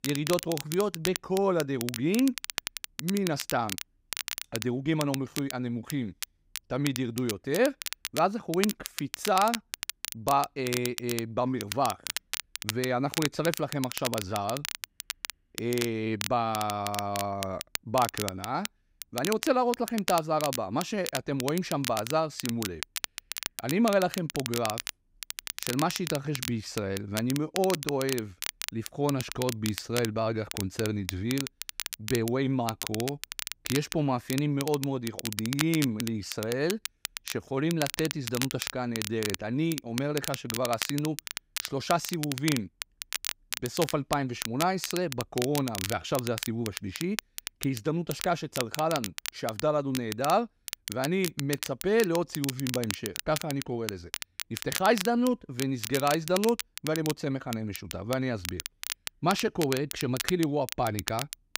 ירידות רוחביות בכל הדירוגים, מן הסתם, הדירוגים הנמוכים תמיד ירדו יותר, ואז אנחנו רואים קפיצה במרווח. ואנחנו נצרף לכם עכשיו עזר אה, בהקרנה, ואני רוצה להראות לכם את העזר הבא. מה שאתם רואים שם בעזר, שימו לב. אני מראה לכם פה גרף של מה שהתרחש בישראל, ואני מאוד אוהב לבחון השקעות בישראל בארגל הקונצרנית דביר בווי מקרו, כי יש פה מאפיינים מאוד מאוד ייחודיים לישראל, שיכולים לתת הזדמנות השקעה נהדרת. אני אומר לך שכבר עשינו... שלושה סיבובים בסוף 2018, בקורונה, ועכשיו זה הסיבוב השלישי, כהזדמנות השקעה שצריכה לנו, שעבדה לנו נהדר, ואני מצפה לעוד סיבובים בהמשך. ככה אני קורא לזה. נפתחה הזדמנות, ונסגרה הזדמנות, ואני מוצא מכנה משותף, ואני אסביר. מה שקורה, כשמתחיל אירוע פאניקה,